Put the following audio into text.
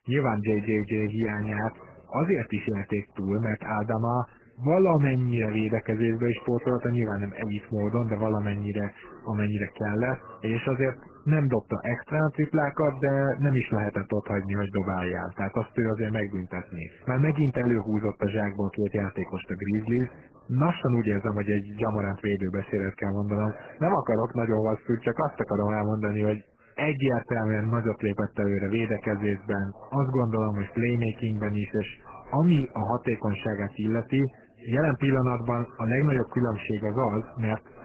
nyilván JJJ hiányát, azért is élték túl, mert Ádama valamennyire védekezésbe is pótolta, nyilván nem elit módon, de valamennyire, amennyire kellett, és azért nem dobta extra triplákat, de nem is lehetett ott hogy dobáljál. Tehát azt ő azért megbüntetni. Már megint előhúzott a zsákból a két játékost a Grizzlies, Nassan úgy érzem, hogy egy Jamarant védőbeszélet kell mondanom. Nem akarok nagyon hosszú, csak azt akarom elmondani, hogy egyértelműen nagyot lépett előre védekezésben, azt gondolom, hogy playmakingben is, és ami a hatékonyságát illeti, jelen pillanatban a legnagyobb különbség az az, mert,